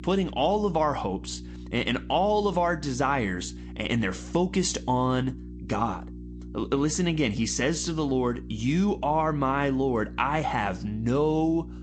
putting all of our hopes and all of our desires and they're focused on God. Listen again, he says to the Lord, You are my Lord. I have no